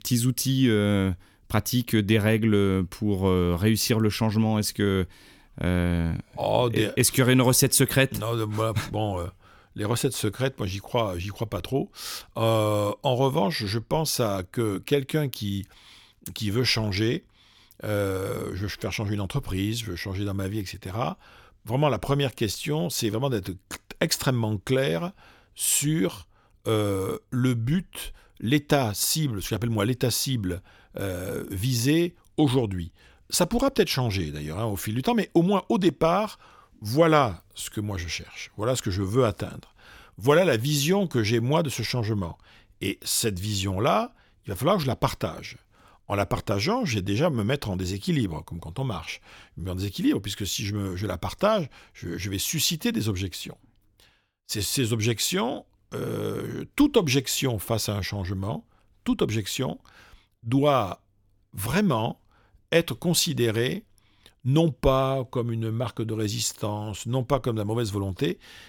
outils euh, pratiques, des règles pour euh, réussir le changement Est-ce que euh, oh, des... est-ce qu'il y aurait une recette secrète Non, bon, bon euh, les recettes secrètes, moi, j'y crois, j'y crois pas trop. Euh, en revanche, je pense à que quelqu'un qui, qui veut changer Je veux faire changer une entreprise, je veux changer dans ma vie, etc. Vraiment, la première question, c'est vraiment d'être extrêmement clair sur euh, le but, l'état cible, ce que j'appelle moi l'état cible euh, visé aujourd'hui. Ça pourra peut-être changer d'ailleurs au fil du temps, mais au moins au départ, voilà ce que moi je cherche, voilà ce que je veux atteindre, voilà la vision que j'ai moi de ce changement. Et cette vision-là, il va falloir que je la partage. En la partageant, j'ai déjà me mettre en déséquilibre, comme quand on marche. Je me mets en déséquilibre, puisque si je, me, je la partage, je, je vais susciter des objections. Ces, ces objections, euh, toute objection face à un changement, toute objection doit vraiment être considérée non pas comme une marque de résistance, non pas comme de la mauvaise volonté.